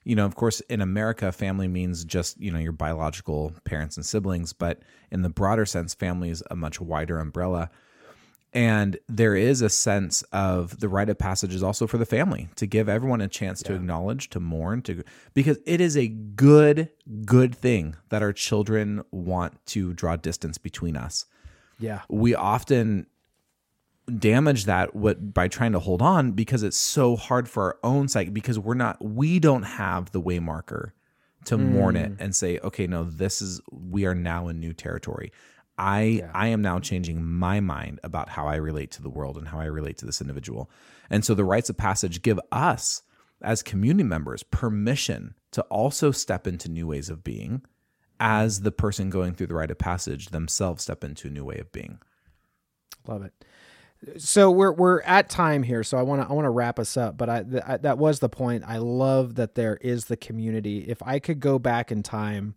you know, of course, in America, family means just you know your biological parents and siblings, but in the broader sense, family is a much wider umbrella. And there is a sense of the rite of passage is also for the family to give everyone a chance yeah. to acknowledge, to mourn, to because it is a good, good thing that our children want to draw distance between us. Yeah, we often damage that what, by trying to hold on because it's so hard for our own psyche because we're not, we don't have the way marker to mm. mourn it and say, okay, no, this is we are now in new territory. I, yeah. I am now changing my mind about how I relate to the world and how I relate to this individual. And so the rites of passage give us as community members permission to also step into new ways of being as the person going through the rite of passage themselves step into a new way of being. Love it. So we're, we're at time here. So I wanna, I wanna wrap us up, but I, th- I, that was the point. I love that there is the community. If I could go back in time,